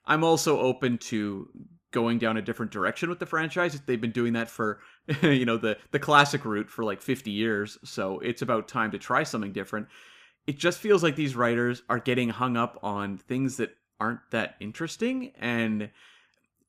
i'm also open to going down a different direction with the franchise they've been doing that for you know the the classic route for like 50 years so it's about time to try something different it just feels like these writers are getting hung up on things that aren't that interesting and